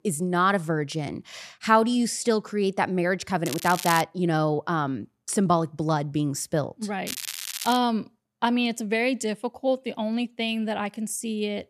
is not a virgin? How do you still create that marriage covenant without that, you know, um symbolic blood being spilt? Right. Um, I mean, it's very difficult. The only thing that I can see it